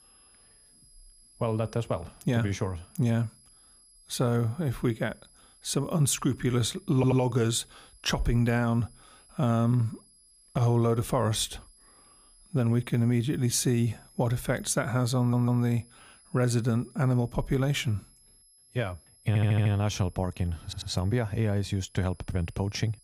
Well, that as well, yeah. to be sure. Yeah. So if we get some unscrupulous loggers chopping down um, a whole load of forest, then we can immediately see what effects that has on the resident animal population. Yeah, in a national park in Zambia, AI is used to help prevent poaching